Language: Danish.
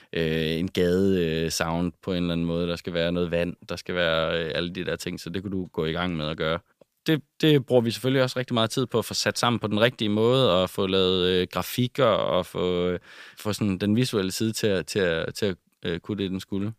øh, en sound på en eller anden måde, der skal være noget vand, der skal være øh, alle de der ting, så det kan du gå i gang med at gøre. Det, det bruger vi selvfølgelig også rigtig meget tid på at få sat sammen på den rigtige måde og få lavet øh, grafikker og få, øh, få sådan den visuelle side til at, til at, til at øh, kunne det, den skulle